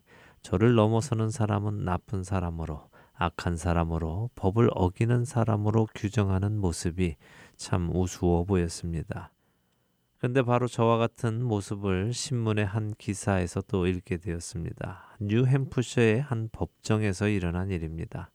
저를 넘어서는 사람은 나쁜 사람으로 악한 사람으로 법을 어기는 사람으로 규정하는 모습이 참 우스워 보였습니다. 근데 바로 저와 같은 모습을 신문의 한 기사에서 또 읽게 되었습니다. 뉴햄프셔의 한 법정에서 일어난 일입니다.